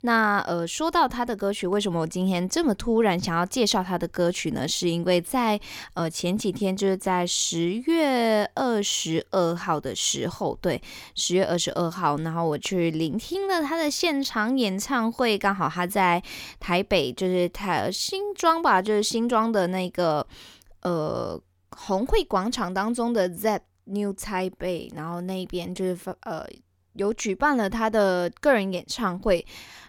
那呃，说到他的歌曲，为什么我今天这么突然想要介绍他的歌曲呢？是因为在呃前几天，就是在十月二十二号的时候，对，十月二十二号，然后我去聆听了他的现场演唱会，刚好他在台北，就是台新庄吧，就是新庄的那个呃红会广场当中的 Z New Taipei，然后那边就是呃。有举办了他的个人演唱会